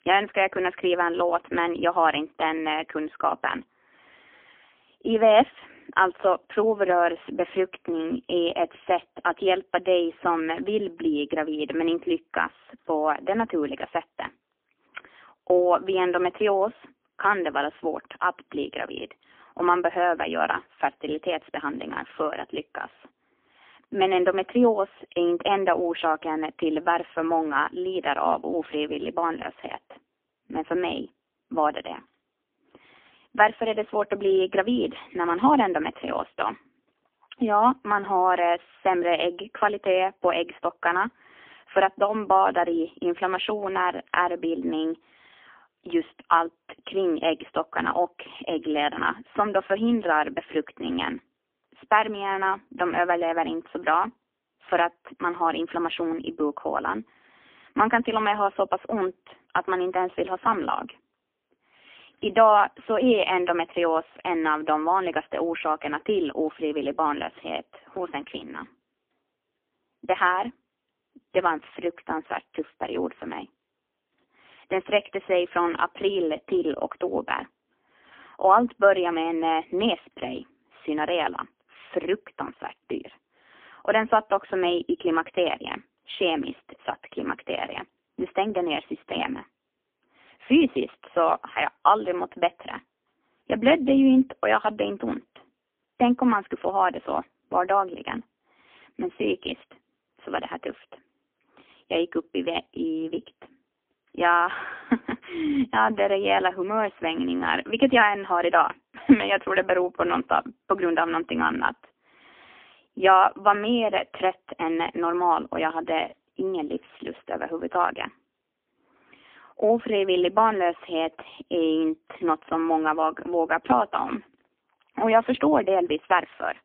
Jag önskar jag kunde skriva en låt, men jag har inte den kunskapen. IVF, alltså proverörsbefruktning, är ett sätt att hjälpa dig som vill bli gravid men inte lyckas på det naturliga sättet. Och vid endometrios kan det vara svårt att bli gravid och man behöver göra fertilitetsbehandlingar för att lyckas. Men endometrios är inte enda orsaken till varför många lider av ofrivillig barnlöshet. Men för mig var det det. Varför är det svårt att bli gravid när man har endometrios? Då? Ja, man har sämre äggkvalitet på äggstockarna för att de badar i inflammationer, ärrbildning, just allt kring äggstockarna och äggledarna som då förhindrar befruktningen. Spermierna de överlever inte så bra för att man har inflammation i bukhålan. Man kan till och med ha så pass ont att man inte ens vill ha samlag. Idag så är endometrios en av de vanligaste orsakerna till ofrivillig barnlöshet hos en kvinna. Det här det var en fruktansvärt tuff period för mig. Den sträckte sig från april till oktober. Och Allt började med en nespray, Cynarela. Fruktansvärt dyr. Och Den satte också mig i klimakterie. Kemiskt satt klimakterie. Det stängde ner systemet. Fysiskt så har jag aldrig mått bättre. Jag blödde ju inte och jag hade inte ont. Tänk om man skulle få ha det så vardagligen. Men psykiskt så var det här tufft. Jag gick upp i, i vikt. Jag, jag hade rejäla humörsvängningar, vilket jag än har idag. Men jag tror det beror på, något, på grund av någonting annat. Jag var mer trött än normal och jag hade ingen livslust överhuvudtaget. Ofrivillig barnlöshet är inte något som många vågar prata om. Och jag förstår delvis varför.